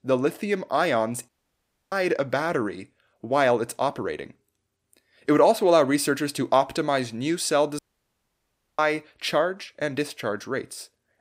the lithium ions inside a battery while it's operating. It would also allow researchers to optimize new cell designs high charge and discharge rates.